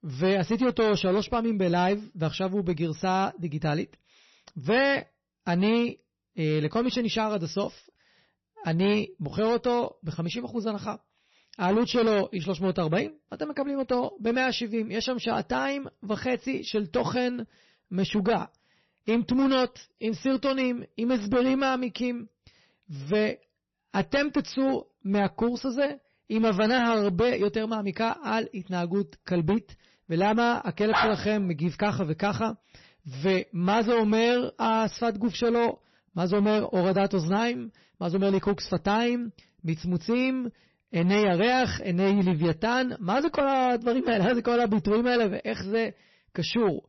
ועשיתי אותו שלוש פעמים בלייב, ועכשיו הוא בגרסה דיגיטלית, ואני... לכל מי שנשאר עד הסוף, אני מוכר אותו ב-50% הנחה. העלות שלו היא 340, אתם מקבלים אותו ב-170. יש שם שעתיים וחצי של תוכן משוגע, עם תמונות, עם סרטונים, עם הסברים מעמיקים, ואתם תצאו מהקורס הזה עם הבנה הרבה יותר מעמיקה על התנהגות כלבית, ולמה הכלב שלכם מגיב ככה וככה, ומה זה אומר השפת גוף שלו. מה זה אומר הורדת אוזניים? מה זה אומר ליקרוק שפתיים? מצמוצים? עיני ירח? עיני לוויתן? מה זה כל הדברים האלה? מה זה כל הביטויים האלה? ואיך זה קשור?